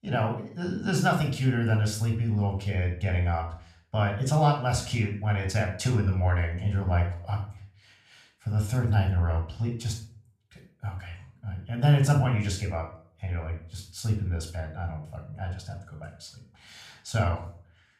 you know there's nothing cuter than a sleepy little kid getting up but it's a lot less cute when it's at two in the morning and you're like oh, for the third night in a row please just okay right. and then at some point you just give up and you're like, just sleep in this bed. I don't fucking, I just have to go back to sleep. So